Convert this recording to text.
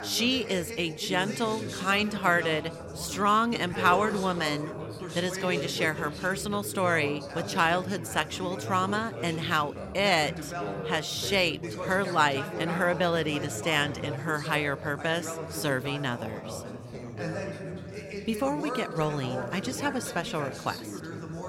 She is a gentle, kind hearted, Strong, empowered woman that is going to share her personal story with childhood sexual trauma and how it has shaped her life and her ability to stand in her higher purpose, serving others. Before we get rolling, I just have a special request.